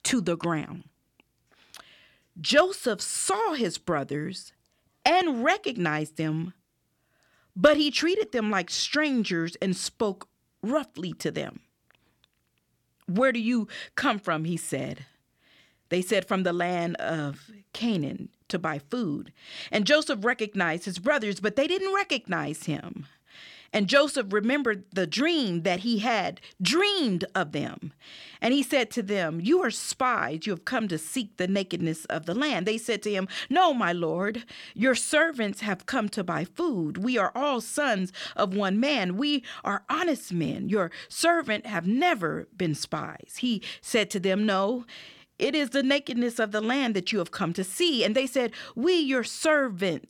to the ground. Joseph saw his brothers and recognized them, but he treated them like strangers and spoke roughly to them. Where do you come from? He said. They said, from the land of Canaan to buy food. And Joseph recognized his brothers, but they didn't recognize him. And Joseph remembered the dream that he had dreamed of them. And he said to them, You are spies. You have come to seek the nakedness of the land. They said to him, No, my lord, your servants have come to buy food. We are all sons of one man. We are honest men. Your servant have never been spies. He said to them, No. It is the nakedness of the land that you have come to see. And they said, We, your